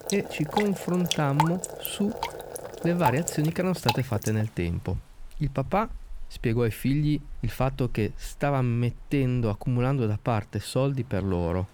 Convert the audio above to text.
e ci confrontammo su le varie azioni che erano state fatte nel tempo. Il papà. Spiegò ai figli il fatto che stava mettendo, accumulando da parte soldi per loro,